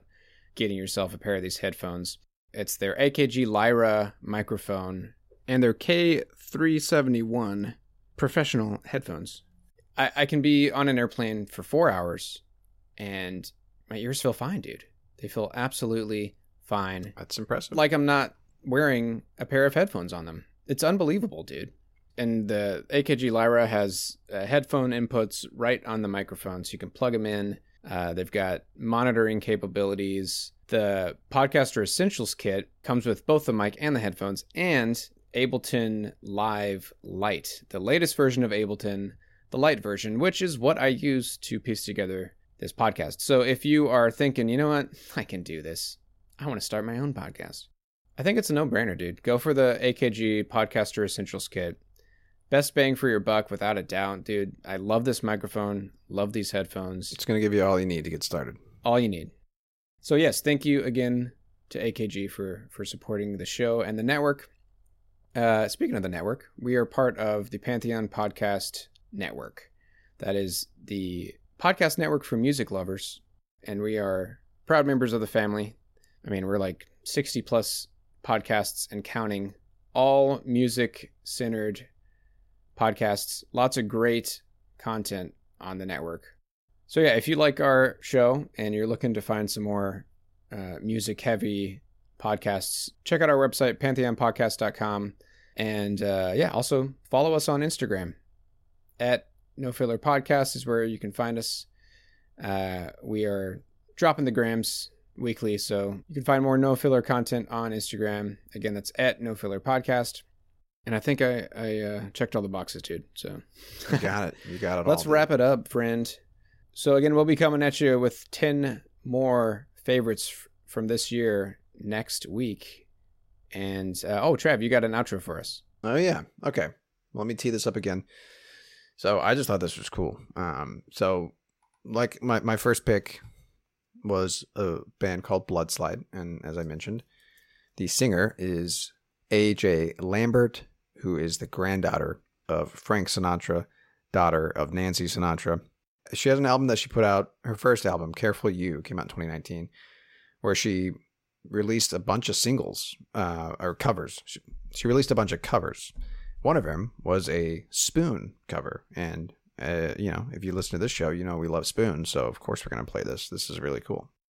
getting yourself a pair of these headphones it's their akg lyra microphone and their k371 Professional headphones. I, I can be on an airplane for four hours and my ears feel fine, dude. They feel absolutely fine. That's impressive. Like I'm not wearing a pair of headphones on them. It's unbelievable, dude. And the AKG Lyra has uh, headphone inputs right on the microphone so you can plug them in. Uh, they've got monitoring capabilities. The Podcaster Essentials kit comes with both the mic and the headphones and ableton live light the latest version of ableton the light version which is what i use to piece together this podcast so if you are thinking you know what i can do this i want to start my own podcast i think it's a no-brainer dude go for the akg podcaster essentials kit best bang for your buck without a doubt dude i love this microphone love these headphones it's going to give you all you need to get started all you need so yes thank you again to akg for for supporting the show and the network uh, speaking of the network, we are part of the Pantheon Podcast Network. That is the podcast network for music lovers. And we are proud members of the family. I mean, we're like 60 plus podcasts and counting all music centered podcasts. Lots of great content on the network. So, yeah, if you like our show and you're looking to find some more uh, music heavy podcasts, check out our website, pantheonpodcast.com. And uh, yeah, also follow us on Instagram at NoFillerPodcast is where you can find us. Uh, we are dropping the grams weekly, so you can find more no filler content on Instagram. Again, that's at NoFillerPodcast. And I think I, I uh, checked all the boxes, dude. So, you got it. You got it. Let's all wrap it up, friend. So again, we'll be coming at you with ten more favorites f- from this year next week. And, uh, oh, Trav, you got an outro for us. Oh, yeah. Okay. Well, let me tee this up again. So, I just thought this was cool. Um, so, like, my, my first pick was a band called Bloodslide. And, as I mentioned, the singer is A.J. Lambert, who is the granddaughter of Frank Sinatra, daughter of Nancy Sinatra. She has an album that she put out, her first album, Careful You, came out in 2019, where she released a bunch of singles uh, or covers she, she released a bunch of covers one of them was a spoon cover and uh, you know if you listen to this show you know we love spoon so of course we're going to play this this is really cool